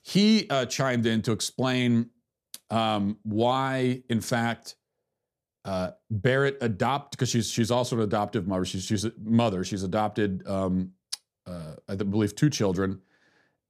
He uh, chimed in to explain um, why, in fact, uh, Barrett adopt because she's, she's also an adoptive mother, she's, she's a mother, she's adopted, um, uh, I believe, two children.